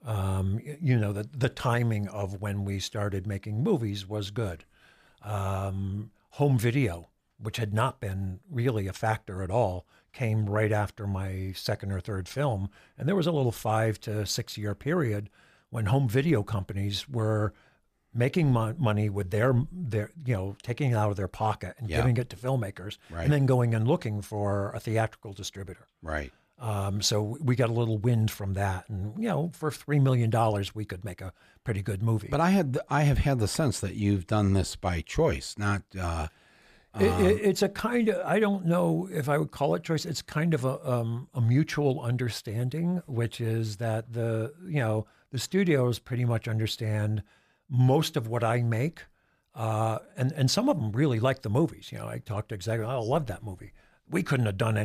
you know, the, the timing of when we started making movies was good. Um, home video, which had not been really a factor at all, came right after my second or third film. And there was a little five to six year period. When home video companies were making mo- money with their their you know taking it out of their pocket and yep. giving it to filmmakers right. and then going and looking for a theatrical distributor, right? Um, so we got a little wind from that, and you know for three million dollars we could make a pretty good movie. But I had I have had the sense that you've done this by choice, not. Uh... Um, it, it, it's a kind of—I don't know if I would call it choice. It's kind of a, um, a mutual understanding, which is that the you know the studios pretty much understand most of what I make, uh, and and some of them really like the movies. You know, I talked to exactly—I love that movie. We couldn't have done